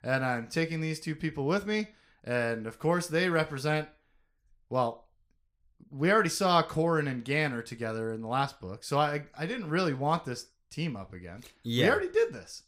and i'm taking these two people with me and of course they represent well we already saw corin and ganner together in the last book so i I didn't really want this team up again yeah. we already did this